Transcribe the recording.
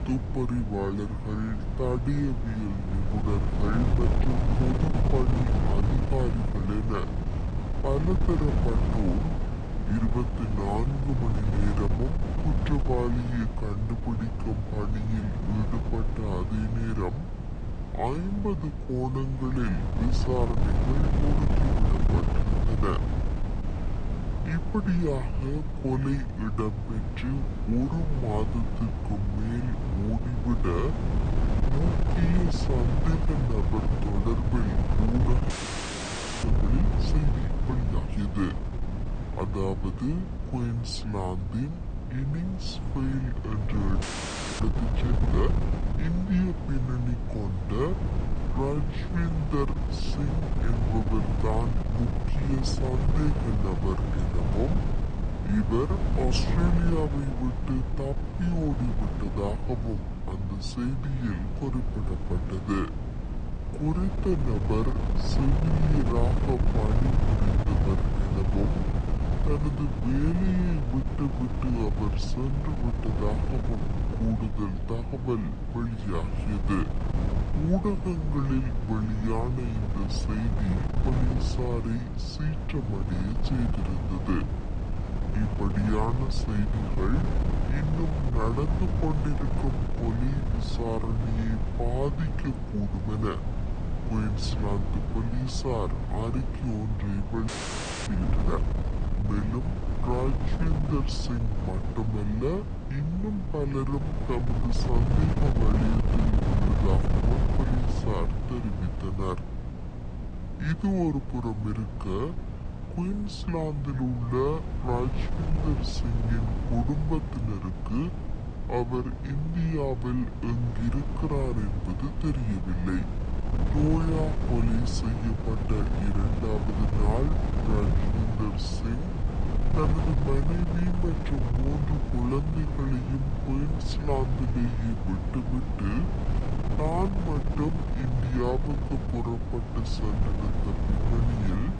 துப்பறிவாளர்கள் தடையவியல் நிபுணர்கள் மற்றும் பொதுப்பணி அதிகாரிகள் என பலதரப்பட்டோர் இருபத்தி நான்கு மணி நேரமும் குற்றவாளியை கண்டுபிடிக்கும் பணியில் ஈடுபட்ட அதேநேரம் நேரம் ஐம்பது கோணங்களில் விசாரணைகள் முடுக்கிவிடப்பட்டிருந்தன இப்படியாக கொலை இடம்பெற்று ஒரு மாதத்திற்கு மேல் ஓடிவிட முக்கிய சந்தேக நபர் தொடர்பில் ஊடகங்களில் செய்தி வெளியாகியது அதாவது குயின்ஸ்லாந்தின் இன்னிங்ஸ் ஃபெயில் என்ற இடத்தைச் சேர்ந்த இந்திய பின்னணி கொண்ட ரஜ்விந்தர் சிங் என்பவர்தான் முக்கிய சந்தேக நபர் எனவும் இவர் ஆஸ்திரேலியாவை விட்டு தப்பியோடிவிட்டதாகவும் அந்த செய்தியில் குறிப்பிடப்பட்டது குறித்த நபர் செவிலியராக பணிபுரிந்தவர் எனவும் தனது வேலையை விட்டுவிட்டு அவர் சென்றுவிட்டதாகவும் கூடுதல் தகவல் வெளியாகியது ஊடகங்களில் வெளியான இந்த செய்தி போலீசாரை சீற்றமடைய செய்திருந்தது இப்படியான செய்திகள் இன்னும் நடந்து கொண்டிருக்கும் கொலை விசாரணையை பாதிக்கக்கூடும் என குயின்ஸ்லாந்து போலீசார் அறிக்கை ஒன்றை வெளியிட்டனர் மேலும் ராஜ்விந்தர் சிங் மட்டுமல்ல இன்னும் பலரும் தமது சந்தேக வளையத்தில் உள்ளதாகவும் போலீசார் தெரிவித்தனர் இது ஒருபுறமிருக்க இருக்க குயின்ஸ்லாந்தில் உள்ள ராஜ்விந்தர் சிங்கின் குடும்பத்தினருக்கு அவர் இந்தியாவில் எங்கிருக்கிறார் என்பது தெரியவில்லை டோயா கொலை செய்யப்பட்ட இரண்டாவது நாள் ராஜ்விந்தர் சிங் தனது மனைவி மற்றும் மூன்று குழந்தைகளையும் குயின்ஸ்லாந்திலேயே விட்டுவிட்டு தான் மட்டும் இந்தியாவுக்கு புறப்பட்டு சென்றிருந்த பின்னணியில்